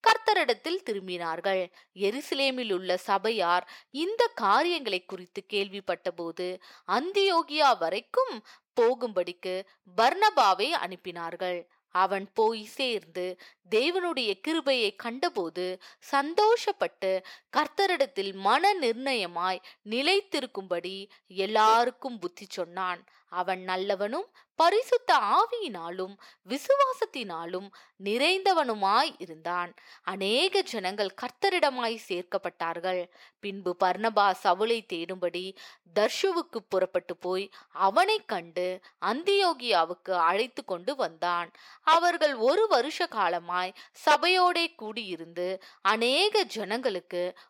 கர்த்தரிடத்தில் திரும்பினார்கள் எருசலேமில் உள்ள சபையார் இந்த காரியங்களை குறித்து கேள்விப்பட்டபோது போது வரைக்கும் போகும்படிக்கு பர்ணபாவை அனுப்பினார்கள் அவன் போய் சேர்ந்து தேவனுடைய கிருபையை கண்டபோது சந்தோஷப்பட்டு கர்த்தரிடத்தில் மன நிர்ணயமாய் நிலைத்திருக்கும்படி எல்லாருக்கும் புத்தி சொன்னான் அவன் நல்லவனும் பரிசுத்த ஆவியினாலும் விசுவாசத்தினாலும் நிறைந்தவனுமாய் இருந்தான் அநேக ஜனங்கள் கர்த்தரிடமாய் சேர்க்கப்பட்டார்கள் பின்பு பர்ணபா சவுளை தேடும்படி தர்ஷுவுக்கு புறப்பட்டு போய் அவனை கண்டு அந்தியோகியாவுக்கு அழைத்து கொண்டு வந்தான் அவர்கள் ஒரு வருஷ காலமாய் சபையோடே கூடியிருந்து அநேக ஜனங்களுக்கு